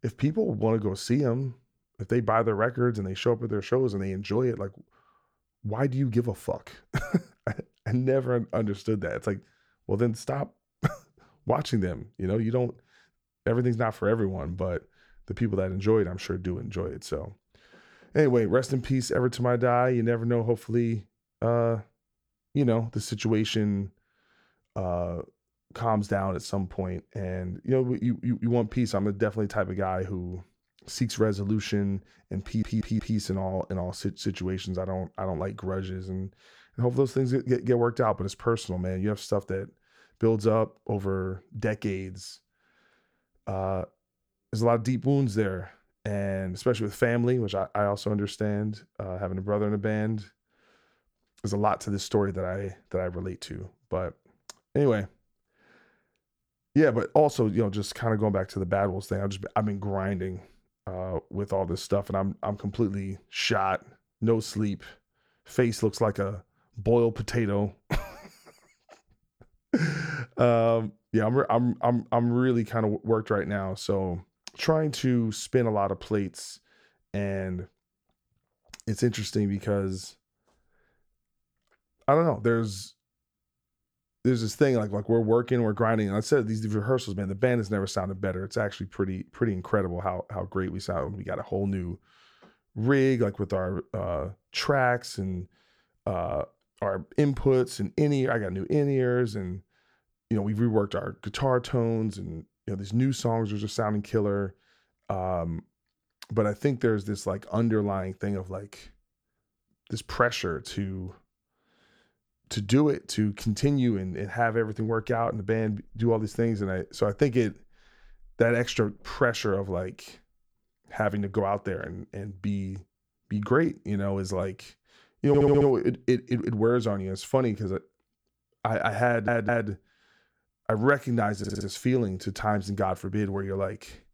if people want to go see them if they buy their records and they show up at their shows and they enjoy it like why do you give a fuck I, I never understood that it's like well then stop watching them you know you don't everything's not for everyone but the people that enjoy it i'm sure do enjoy it so anyway rest in peace ever to my die you never know hopefully uh you know the situation uh, calms down at some point and you know you, you, you want peace i'm a definitely type of guy who seeks resolution and peace in all, in all situations i don't i don't like grudges and, and hope those things get, get, get worked out but it's personal man you have stuff that builds up over decades uh, there's a lot of deep wounds there and especially with family which i, I also understand uh, having a brother in a band there's a lot to this story that I that I relate to. But anyway, yeah, but also, you know, just kind of going back to the bad wolves thing. I just I've been grinding uh with all this stuff and I'm I'm completely shot. No sleep. Face looks like a boiled potato. um yeah, I'm, re- I'm I'm I'm really kind of worked right now, so trying to spin a lot of plates and it's interesting because I don't know. There's there's this thing like like we're working, we're grinding. And I said these rehearsals, man, the band has never sounded better. It's actually pretty, pretty incredible how how great we sound we got a whole new rig, like with our uh tracks and uh our inputs and in I got new in-ears and you know, we've reworked our guitar tones and you know, these new songs are a sounding killer. Um but I think there's this like underlying thing of like this pressure to to do it to continue and, and have everything work out and the band do all these things and i so i think it that extra pressure of like having to go out there and and be be great you know is like you know it it it wears on you it's funny because I, I i had i recognize this feeling to times in god forbid where you're like